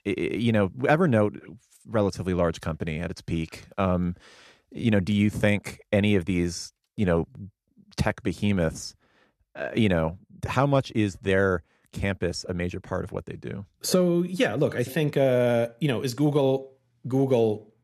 it, you know, Evernote, relatively large company at its peak. Um, you know, do you think any of these, you know, tech behemoths, uh, you know, how much is their Campus a major part of what they do. So yeah, look, I think uh, you know, is Google Google